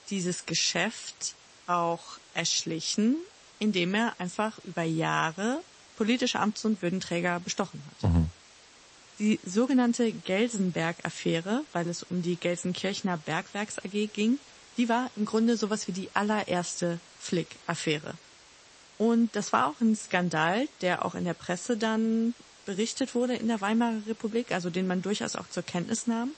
dieses Geschäft auch erschlichen, indem er einfach über Jahre politische Amts- und Würdenträger bestochen hat. Mhm. Die sogenannte Gelsenberg-Affäre, weil es um die Gelsenkirchener Bergwerks-AG ging. Die war im Grunde sowas wie die allererste Flick-Affäre. Und das war auch ein Skandal, der auch in der Presse dann berichtet wurde in der Weimarer Republik, also den man durchaus auch zur Kenntnis nahm.